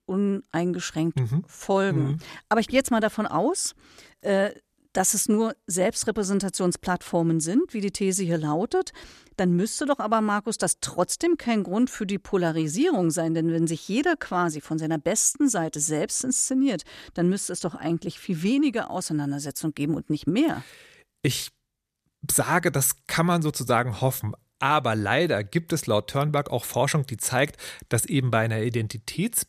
uneingeschränkt mhm. folgen. Mhm. Aber ich gehe jetzt mal davon aus, dass es nur Selbstrepräsentationsplattformen sind, wie die These hier lautet. Dann müsste doch aber, Markus, das trotzdem kein Grund für die Polarisierung sein. Denn wenn sich jeder quasi von seiner besten Seite selbst inszeniert, dann müsste es doch eigentlich viel weniger Auseinandersetzung geben und nicht mehr. Ich sage, das kann man sozusagen hoffen aber leider gibt es laut turnberg auch forschung, die zeigt, dass eben bei einer